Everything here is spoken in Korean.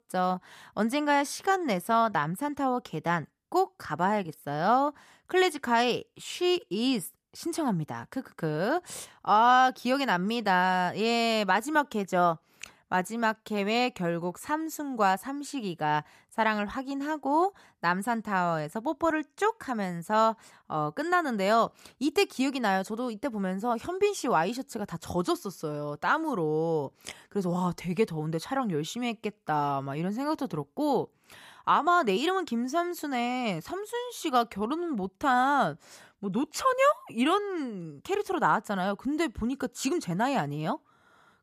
언젠가 시간 내서 남산타워 계단 꼭 가봐야겠어요. 클래지카의 she is 신청합니다. 크크크. 아 기억이 납니다. 예 마지막 해죠. 마지막 해외 결국 삼순과 삼식이가 사랑을 확인하고 남산타워에서 뽀뽀를 쭉 하면서, 어, 끝나는데요. 이때 기억이 나요. 저도 이때 보면서 현빈 씨 와이셔츠가 다 젖었었어요. 땀으로. 그래서, 와, 되게 더운데 촬영 열심히 했겠다. 막 이런 생각도 들었고. 아마 내 이름은 김삼순에 삼순 씨가 결혼 못한 뭐노처녀 이런 캐릭터로 나왔잖아요. 근데 보니까 지금 제 나이 아니에요?